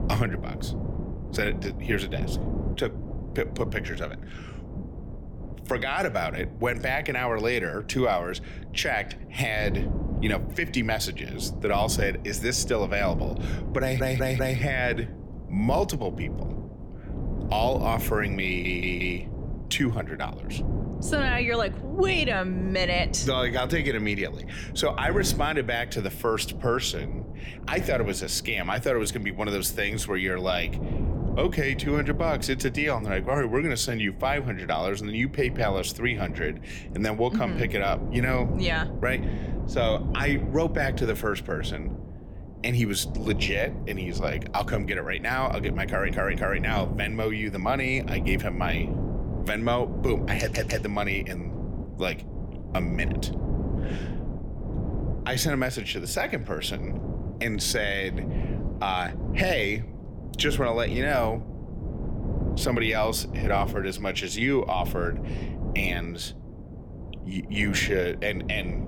a hundred bucks. Said, it to, "Here's a desk to put pictures of it." Forgot about it. Went back an hour later, two hours. Checked. Had you know, 50 messages that all said, "Is this still available?" But I had multiple people all offering me $200. So now you're like, wait a minute. No, like I'll take it immediately. So I responded back to the first person. I thought it was a scam. I thought it was going to be one of those things where you're like, okay, two hundred bucks, it's a deal. And they're like, all right, we're going to send you five hundred dollars, and then you PayPal us three hundred, and then we'll come mm-hmm. pick it up. You know? Yeah. Right. So I wrote back to the first person, and he was legit, and he's like, I'll come get it right now. I'll get my car right now. I'll Venmo you the money. I gave him my Venmo. Boom. I had the money in like a minute i sent a message to the second person and said uh, hey just want to let you know somebody else had offered as much as you offered and you, you should and and